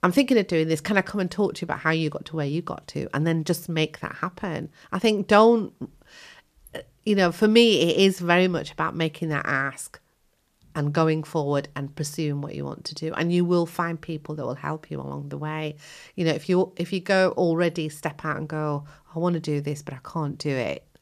I'm thinking of doing this. Can I come and talk to you about how you got to where you got to? And then just make that happen. I think, don't, you know, for me, it is very much about making that ask and going forward and pursuing what you want to do and you will find people that will help you along the way you know if you if you go already step out and go i want to do this but i can't do it